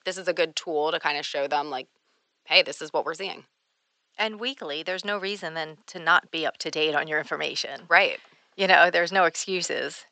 this is a good tool to kind of show them like hey this is what we're seeing and weekly there's no reason then to not be up to date on your information right you know there's no excuses